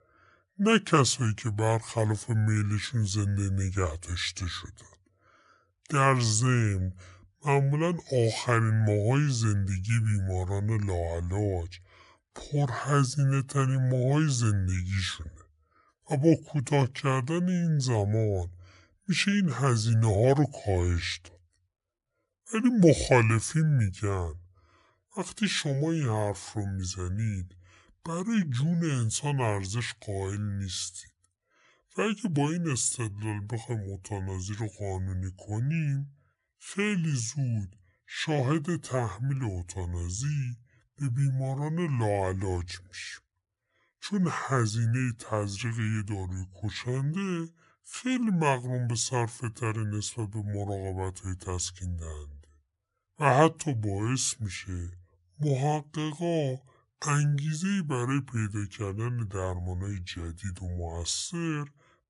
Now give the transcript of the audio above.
نه کسایی که برخلاف میلشون زنده نگه داشته شدن در ضمن معمولا آخرین ماهای زندگی بیماران لاعلاج پرهزینه تنی ماهای زندگیشونه و با کوتاه کردن این زمان میشه این هزینه ها رو کاهش داد. ولی مخالفین میگن وقتی شما این حرف رو میزنید برای جون انسان ارزش قائل نیستید و اگه با این استدلال بخوای متانازی رو قانونی کنیم خیلی زود شاهد تحمیل اتانازی به بیماران لاعلاج میشیم چون هزینه تزریق یه داروی کشنده خیلی مقرون به صرفه تر نسبت به مراقبت های تسکین دهنده و حتی باعث میشه محققا انگیزه برای پیدا کردن درمان های جدید و موثر